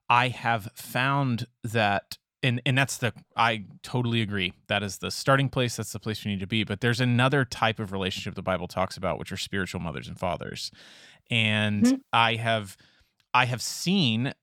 I have found that, and and that's the I totally agree that is the starting place. That's the place we need to be. But there's another type of relationship the Bible talks about, which are spiritual mothers and fathers and mm-hmm. i have i have seen